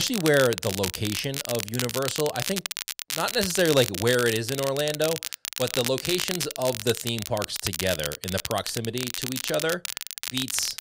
where the location of Universal, I think not necessarily like where it is in Orlando, but the locations of the theme parks together in the proximity to each other beats